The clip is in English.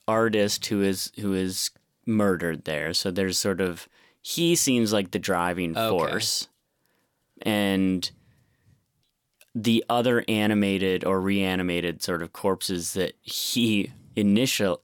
artist who is who is murdered there so there's sort of he seems like the driving okay. force and the other animated or reanimated sort of corpses that he – initial